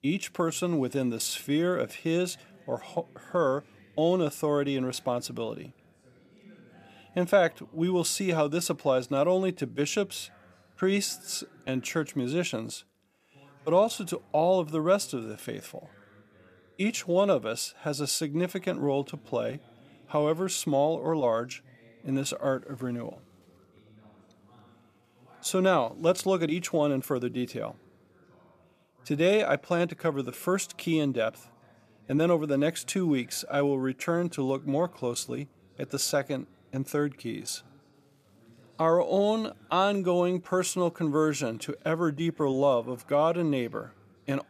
each person within the sphere of his or ho- her. Own authority and responsibility. In fact, we will see how this applies not only to bishops, priests, and church musicians, but also to all of the rest of the faithful. Each one of us has a significant role to play, however small or large, in this art of renewal. So now, let's look at each one in further detail. Today, I plan to cover the first key in depth. And then over the next two weeks, I will return to look more closely at the second and third keys. Our own ongoing personal conversion to ever deeper love of God and neighbor in